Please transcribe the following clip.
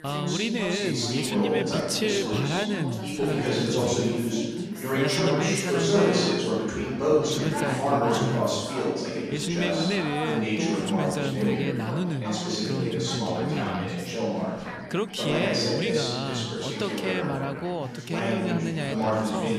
아, 우리는 예수님의 빛을 바라는 사람들이죠. 예수님의 사랑을 주변 사람들에게 전하고 예수님의 은혜를 또 주변 사람들에게 나누는 그런 존재들입니다. 그렇기에 우리가 어떻게 말하고 어떻게 행동을 하느냐에 따라서